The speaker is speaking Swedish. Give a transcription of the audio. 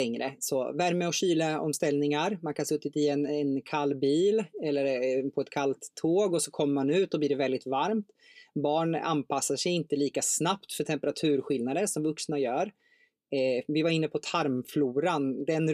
Så värme och kylaomställningar, man kan ha suttit i en, en kall bil eller eh, på ett kallt tåg och så kommer man ut och blir det väldigt varmt. Barn anpassar sig inte lika snabbt för temperaturskillnader som vuxna gör. Eh, vi var inne på tarmfloran, den